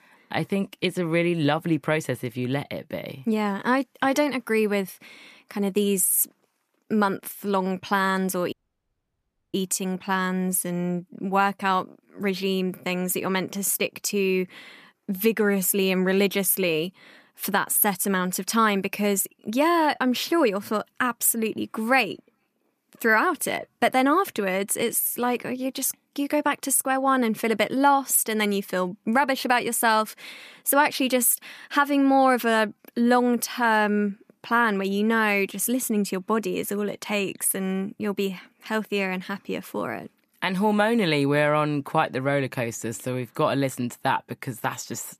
I think it's a really lovely process if you let it be. Yeah. I, I don't agree with kind of these month long plans or eating plans and workout regime things that you're meant to stick to vigorously and religiously for that set amount of time because yeah i'm sure you'll feel absolutely great throughout it but then afterwards it's like you just you go back to square one and feel a bit lost and then you feel rubbish about yourself so actually just having more of a long term plan where you know just listening to your body is all it takes and you'll be healthier and happier for it and hormonally, we're on quite the roller rollercoaster, so we've got to listen to that because that's just